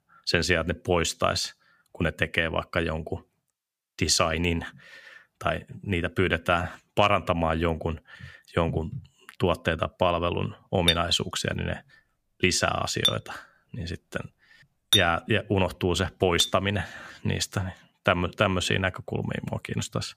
sen sijaan, että ne poistaisi, kun ne tekee vaikka jonkun designin tai niitä pyydetään parantamaan jonkun, jonkun tuotteita tai palvelun ominaisuuksia, niin ne lisää asioita, niin sitten jää, ja unohtuu se poistaminen niistä, niin Tämmöisiä näkökulmia mua kiinnostaisi